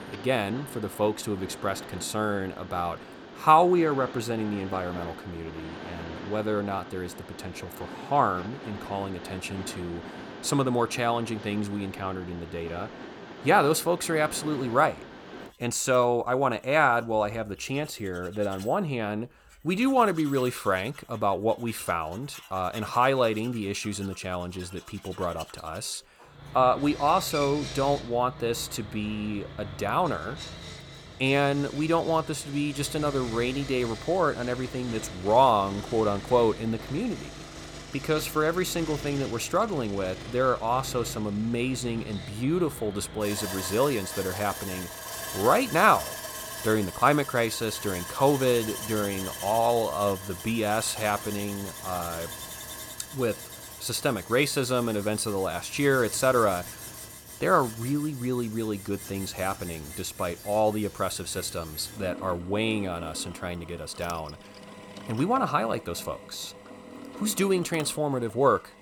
Again, for the folks who have expressed concern about how we are representing the environmental community and whether or not there is the potential for harm in calling attention to some of the more challenging things we encountered in the data, yeah, those folks are absolutely right. And so I want to add, while I have the chance here, that on one hand, we do want to be really frank about what we found and uh, highlighting the issues and the challenges that people brought up to us. Uh, we also don't want this to be a downer. And we don't want this to be just another rainy day report on everything that's wrong, quote unquote, in the community. Because for every single thing that we're struggling with, there are also some amazing and beautiful displays of resilience that are happening right now during the climate crisis, during covid, during all of the bs happening uh, with systemic racism and events of the last year, etc., there are really, really, really good things happening despite all the oppressive systems that are weighing on us and trying to get us down. and we want to highlight those folks. who's doing transformative work